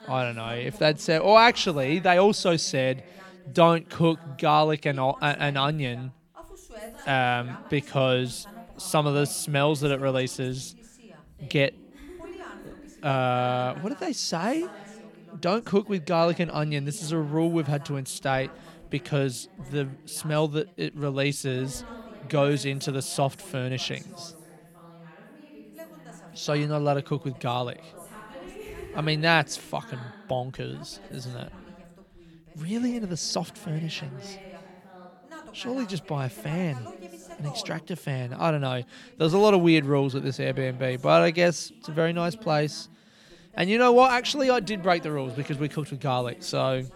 I don't know, if they would said or actually, they also said don't cook garlic and o- an onion um because some of the smells that it releases get. Uh, what did they say? Don't cook with garlic and onion. This is a rule we've had to instate because the smell that it releases goes into the soft furnishings. So you're not allowed to cook with garlic. I mean, that's fucking bonkers, isn't it? Really into the soft furnishings. Surely just buy a fan. An extractor fan. I don't know. There's a lot of weird rules at this Airbnb, but I guess it's a very nice place. And you know what? Actually, I did break the rules because we cooked with garlic. So